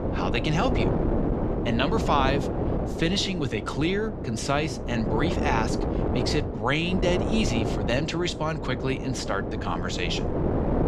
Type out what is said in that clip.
how they can help you. And number five, finishing with a clear, concise, and brief ask makes it brain dead easy for them to respond quickly and start the conversation.